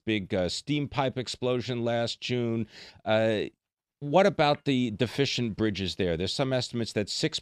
big uh, steam pipe explosion last June. Uh, what about the deficient bridges there? There's some estimates that